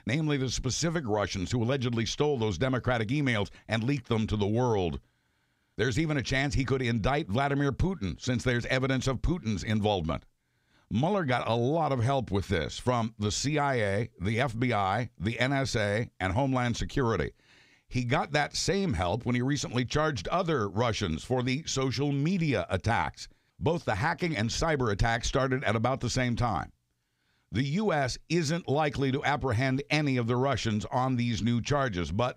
namely the specific Russians who allegedly stole those Democratic emails and leaked them to the world. There's even a chance he could indict Vladimir Putin since there's evidence of Putin's involvement. Mueller got a lot of help with this from the CIA, the FBI, the NSA, and Homeland Security. He got that same help when he recently charged other Russians for the social media attacks. Both the hacking and cyber attacks started at about the same time. The U.S. isn't likely to apprehend any of the Russians on these new charges, but